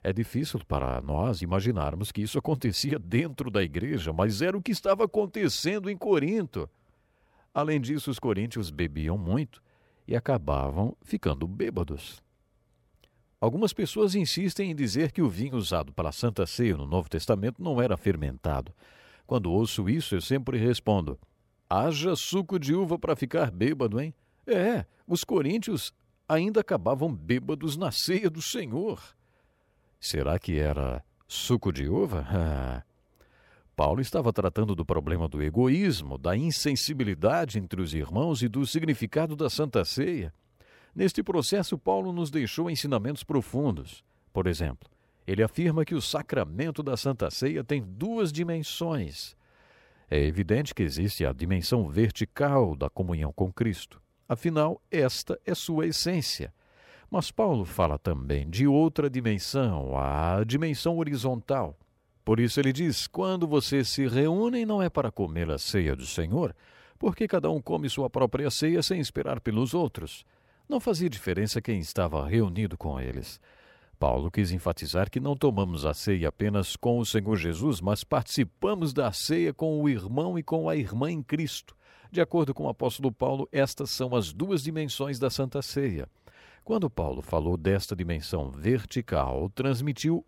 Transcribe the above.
É difícil para nós imaginarmos que isso acontecia dentro da igreja, mas era o que estava acontecendo em Corinto. Além disso, os coríntios bebiam muito e acabavam ficando bêbados. Algumas pessoas insistem em dizer que o vinho usado para a Santa Ceia no Novo Testamento não era fermentado. Quando ouço isso, eu sempre respondo: haja suco de uva para ficar bêbado, hein? É, os coríntios ainda acabavam bêbados na Ceia do Senhor. Será que era suco de uva? Paulo estava tratando do problema do egoísmo, da insensibilidade entre os irmãos e do significado da Santa Ceia. Neste processo, Paulo nos deixou ensinamentos profundos. Por exemplo, ele afirma que o sacramento da Santa Ceia tem duas dimensões. É evidente que existe a dimensão vertical da comunhão com Cristo, afinal, esta é sua essência. Mas Paulo fala também de outra dimensão, a dimensão horizontal. Por isso ele diz: quando vocês se reúnem, não é para comer a ceia do Senhor, porque cada um come sua própria ceia sem esperar pelos outros. Não fazia diferença quem estava reunido com eles. Paulo quis enfatizar que não tomamos a ceia apenas com o Senhor Jesus, mas participamos da ceia com o irmão e com a irmã em Cristo. De acordo com o apóstolo Paulo, estas são as duas dimensões da Santa Ceia. Quando Paulo falou desta dimensão vertical, transmitiu